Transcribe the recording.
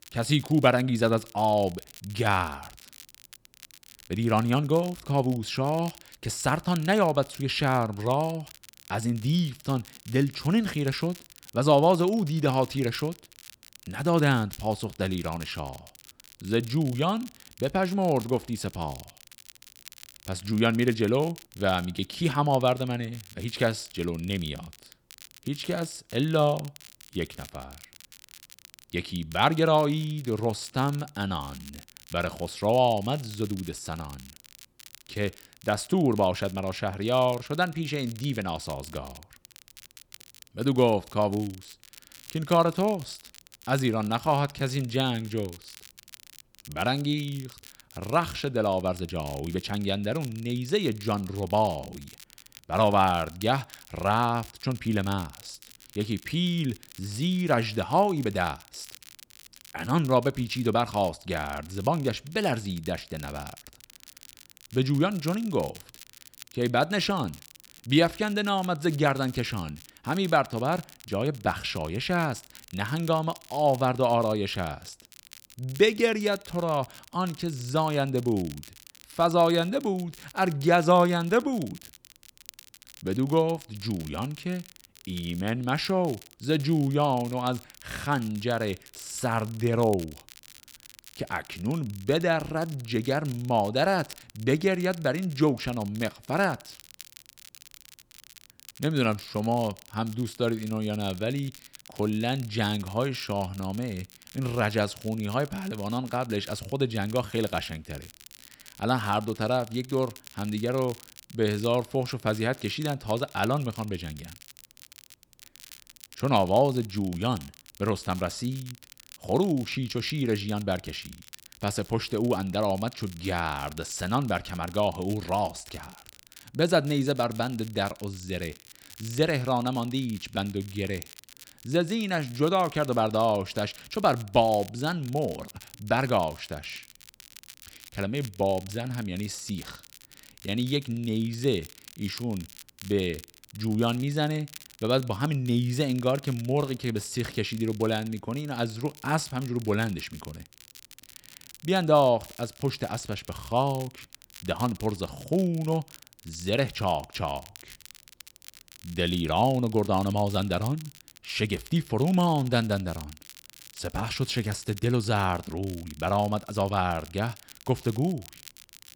کسی کو برنگی زد از آب گرد به دیرانیان گفت کابوس شاه که سرتان نیابد سوی شرم راه از این دیفتان دل چونین خیره شد و از آواز او دیده ها تیره شد ندادند پاسخ دلیران شاه ز جویان به گفتی سپاه پس جویان میره جلو و میگه کی هم آورد منه و هیچ کس جلو نمیاد هیچ کس الا یک نفر یکی برگرایید رستم انان بر خسرو آمد زدود سنان که دستور باشد مرا شهریار شدن پیش این دیو ناسازگار بدو گفت کاووس که این کار توست از ایران نخواهد که از این جنگ جست برانگیخت رخش دلاورز جاوی به چنگندرون نیزه جان روبای گه رفت چون پیل ماست یکی پیل زیر اجده به دست انان را به پیچید و برخواست گرد زبانگش بلرزی دشت نورد به جویان جونین گفت که ای بد نشان بیفکند نامدز ز گردن کشان همی بر تا بر جای بخشایش است نه هنگام آورد و آرایش است بگرید تو را آنکه زاینده بود فزاینده بود ار گزاینده بود بدو گفت جویان که ایمن مشو ز جویان و از خنجر سردرو که اکنون بدرد جگر مادرت بگرید بر این جوشن و مغفرت نمیدونم شما هم دوست دارید اینو یا نه ولی کلا جنگ های شاهنامه این از های پهلوانان قبلش از خود جنگا خیلی قشنگ تره الان هر دو طرف یک دور همدیگر رو به هزار فخش و فضیحت کشیدن تازه الان میخوان بجنگن چون آواز جویان به رستم رسید خروشی چوشی شیر برکشید پس پشت او اندر آمد چو گرد سنان بر کمرگاه او راست کرد بزد نیزه بر بند در و زره زره را نماندیچ بند و گره ززینش جدا کرد و برداشتش چو بر بابزن مرغ برگاشتش کلمه بابزن هم یعنی سیخ یعنی یک نیزه ایشون به جویان میزنه و بعد با همین نیزه انگار که مرغی که به سیخ کشیدی رو بلند میکنه اینو از رو اسب رو بلندش میکنه بیانداخت از پشت اسبش به خاک دهان پرز خون و زره چاک چاک دلیران و گردان و مازندران شگفتی فرو ماندند در سپه شد شکسته دل و زرد روی برآمد از آوردگه گفت گوی